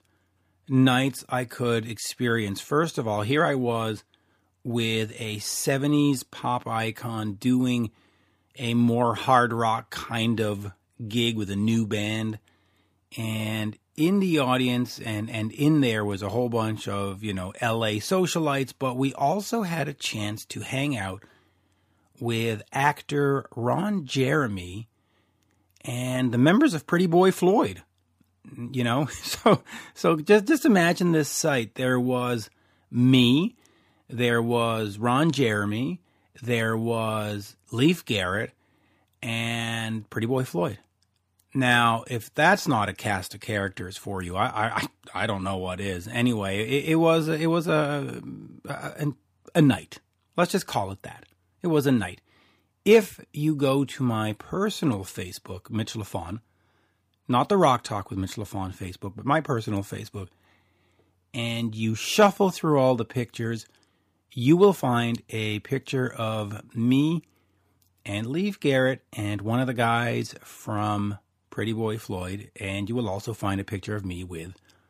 nights I could experience. First of all, here I was with a 70s pop icon doing a more hard rock kind of gig with a new band. And in the audience and, and in there was a whole bunch of you know LA socialites, but we also had a chance to hang out with actor Ron Jeremy and the members of Pretty Boy Floyd. you know So, so just just imagine this site. There was me, there was Ron Jeremy, there was Leaf Garrett, and Pretty Boy Floyd. Now, if that's not a cast of characters for you, I I, I don't know what is. Anyway, it, it was it was a, a a night. Let's just call it that. It was a night. If you go to my personal Facebook, Mitch Lafon, not the Rock Talk with Mitch Lafon Facebook, but my personal Facebook, and you shuffle through all the pictures, you will find a picture of me and Leif Garrett and one of the guys from. Pretty boy Floyd, and you will also find a picture of me with